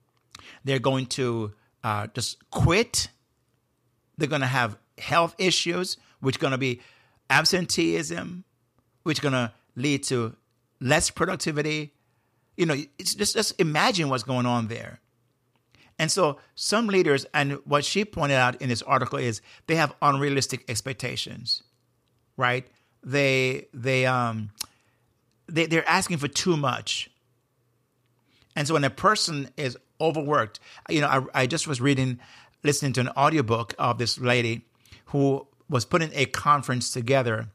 they're going to uh, just quit they're going to have health issues which going to be absenteeism, which is going to lead to less productivity you know it's just just imagine what's going on there and so some leaders and what she pointed out in this article is they have unrealistic expectations right they they um they they're asking for too much, and so when a person is Overworked. You know, I, I just was reading, listening to an audiobook of this lady who was putting a conference together,